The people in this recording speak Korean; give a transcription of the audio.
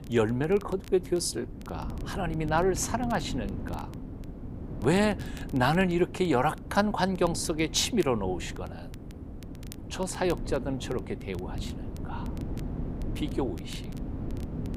열매를 거두게 되었을까? 하나님이 나를 사랑하시는가? 왜 나는 이렇게 열악한 환경 속에 치밀어 놓으시거나 저 사역자들은 저렇게 대우하시는가? 비교의식,